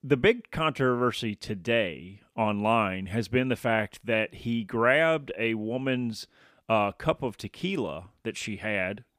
the big controversy today online has been the fact that he grabbed a woman's uh, cup of tequila that she had